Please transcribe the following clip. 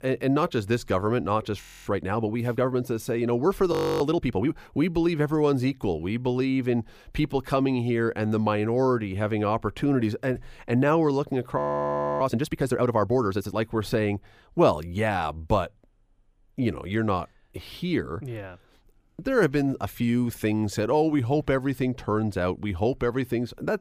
and, and not just this government not just right now but we have governments that say you know we're for the little people we we believe everyone's equal we believe in people coming here and the minority having opportunities and and now we're looking across and just because they're out of our borders it's like we're saying well yeah but you know you're not here yeah there have been a few things said oh we hope everything turns out we hope everything's